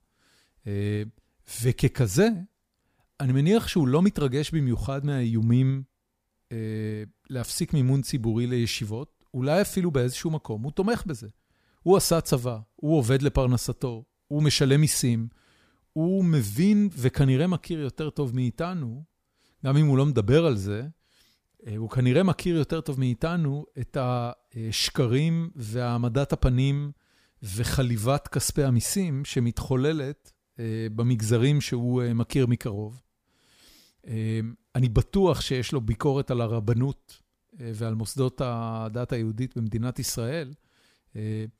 אה, וככזה, אני מניח שהוא לא מתרגש במיוחד מהאיומים אה, להפסיק מימון ציבורי לישיבות, אולי אפילו באיזשהו מקום הוא תומך בזה. הוא עשה צבא, הוא עובד לפרנסתו, הוא משלם מיסים, הוא מבין וכנראה מכיר יותר טוב מאיתנו, גם אם הוא לא מדבר על זה, הוא כנראה מכיר יותר טוב מאיתנו את השקרים והעמדת הפנים וחליבת כספי המיסים שמתחוללת במגזרים שהוא מכיר מקרוב. אני בטוח שיש לו ביקורת על הרבנות ועל מוסדות הדת היהודית במדינת ישראל,